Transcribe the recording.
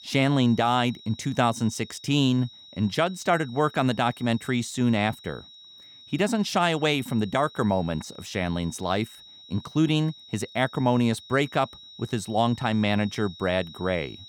Shanling died in 2016, and Judd started work on the documentary soon after. He doesn't shy away from the darker moments of Shanling's life, including his acrimonious breakup with his longtime manager Brad Gray.